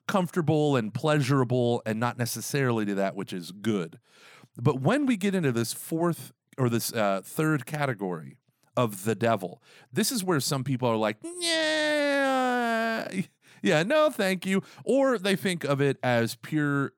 comfortable and pleasurable and not necessarily to that which is good. But when we get into this fourth or this uh, third category of the devil, this is where some people are like, yeah yeah no thank you or they think of it as pure